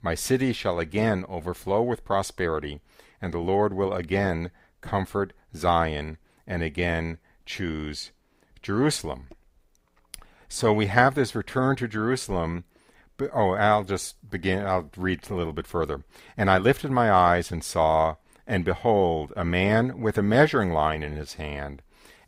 My city shall again overflow with prosperity, and the Lord will again comfort Zion, and again choose Jerusalem. So we have this return to Jerusalem oh i'll just begin i'll read a little bit further and i lifted my eyes and saw and behold a man with a measuring line in his hand